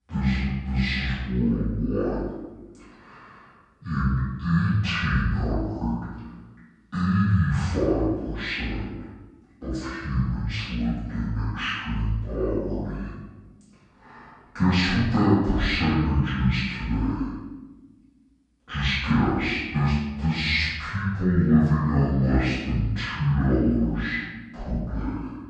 This is, this is worldwide. in 1800, 85% of humans lived in extreme poverty. guess what that percentage is today? just guess. This, this is people living on less than $2 per day.